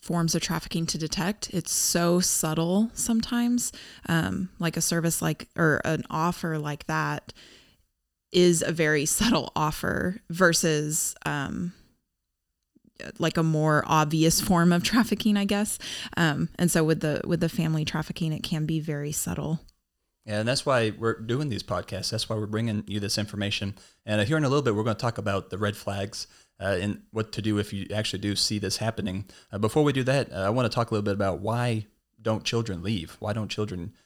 forms of trafficking to detect it's so subtle sometimes um, like a service like or an offer like that is a very subtle offer versus um like a more obvious form of trafficking, I guess um, And so with the with the family trafficking it can be very subtle yeah, And that's why we're doing these podcasts. that's why we're bringing you this information and here in a little bit we're going to talk about the red flags uh, and what to do if you actually do see this happening. Uh, before we do that, uh, I want to talk a little bit about why don't children leave? Why don't children